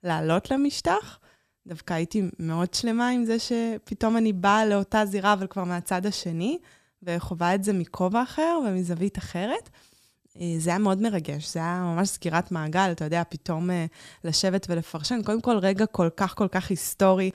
לעלות למשטח, דווקא הייתי מאוד שלמה עם זה שפתאום אני באה לאותה זירה, אבל כבר מהצד השני, וחווה את זה מכובע אחר ומזווית אחרת. זה היה מאוד מרגש, זה היה ממש סגירת מעגל, אתה יודע, פתאום לשבת ולפרשן, קודם כל רגע כל כך כל כך היסטורי